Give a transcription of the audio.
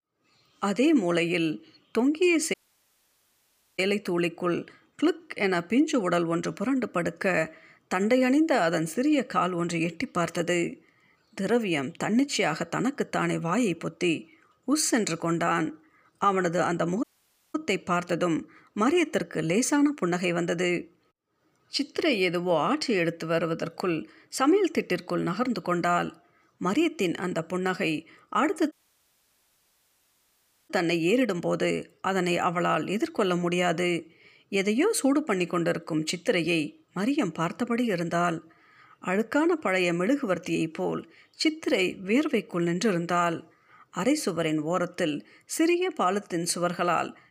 அதே மூலையில் தொங்கிய சேலை தூளிக்குள் கிளிக் என பிஞ்சு உடல் ஒன்று புரண்டு படுக்க தண்டையணிந்த அதன் சிறிய கால் ஒன்று எட்டி பார்த்தது திரவியம் தன்னிச்சையாக தனக்குத்தானே வாயை பொத்தி உஸ் சென்று கொண்டான் அவனது அந்த முகத்தை பார்த்ததும் மரியத்திற்கு லேசான புன்னகை வந்தது சித்திரை எதுவோ ஆட்சி எடுத்து வருவதற்குள் சமையல் திட்டிற்குள் நகர்ந்து கொண்டால் மரியத்தின் அந்த புன்னகை அடுத்து தன்னை ஏறிடும்போது அதனை அவளால் எதிர்கொள்ள முடியாது எதையோ சூடு பண்ணி கொண்டிருக்கும் சித்திரையை மரியம் பார்த்தபடி இருந்தால் அழுக்கான பழைய மெழுகுவர்த்தியைப் போல் சித்திரை வேர்வைக்குள் நின்றிருந்தால் அரை சுவரின் ஓரத்தில் சிறிய பாலத்தின் சுவர்களால்